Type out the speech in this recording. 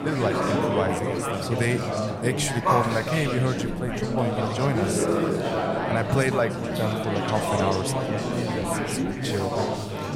little like improvising and stuff so they actually called me like hey we heard you play trombone you want to join us and i played like with them for like half an hour or something 40 minutes super chill you know